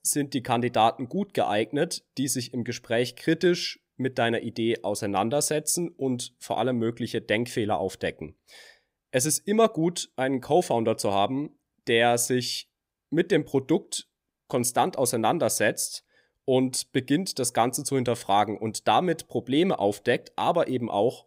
sind die Kandidaten gut geeignet, die sich im Gespräch kritisch mit deiner Idee auseinandersetzen und vor allem mögliche Denkfehler aufdecken. Es ist immer gut, einen Co-Founder zu haben, der sich mit dem Produkt konstant auseinandersetzt und beginnt das Ganze zu hinterfragen und damit Probleme aufdeckt, aber eben auch